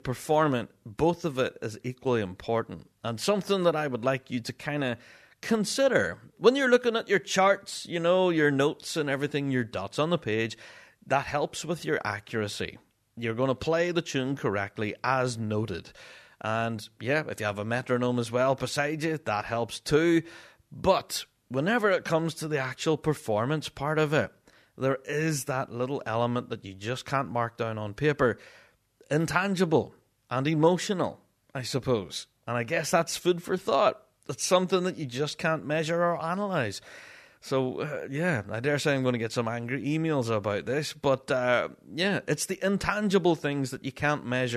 perform it, both of it is equally important. And something that I would like you to kind of consider when you're looking at your charts, you know, your notes and everything, your dots on the page, that helps with your accuracy. You're going to play the tune correctly as noted. And yeah, if you have a metronome as well beside you, that helps too. But whenever it comes to the actual performance part of it, there is that little element that you just can't mark down on paper, intangible and emotional, I suppose. And I guess that's food for thought. That's something that you just can't measure or analyse. So, uh, yeah, I dare say I'm going to get some angry emails about this, but uh, yeah, it's the intangible things that you can't